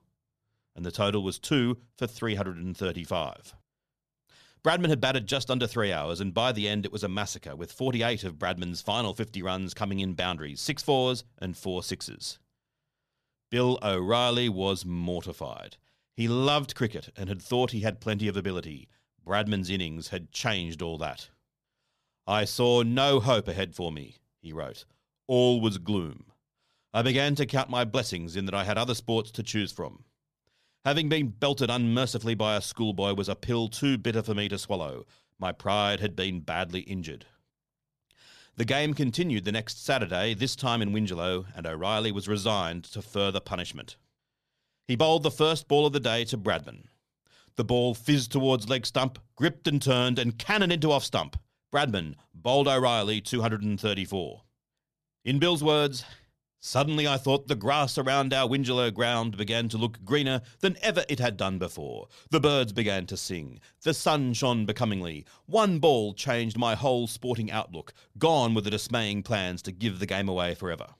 And the total was two for 335. Bradman had batted just under three hours, and by the end it was a massacre, with 48 of Bradman's final 50 runs coming in boundaries six fours and four sixes. Bill O'Reilly was mortified. He loved cricket and had thought he had plenty of ability. Bradman's innings had changed all that. I saw no hope ahead for me he wrote all was gloom i began to count my blessings in that i had other sports to choose from having been belted unmercifully by a schoolboy was a pill too bitter for me to swallow my pride had been badly injured. the game continued the next saturday this time in winchelow and o'reilly was resigned to further punishment he bowled the first ball of the day to bradman the ball fizzed towards leg stump gripped and turned and cannoned into off stump. Bradman, Bold O'Reilly, 234. In Bill's words, Suddenly I thought the grass around our Winderloe ground began to look greener than ever it had done before. The birds began to sing. The sun shone becomingly. One ball changed my whole sporting outlook. Gone were the dismaying plans to give the game away forever.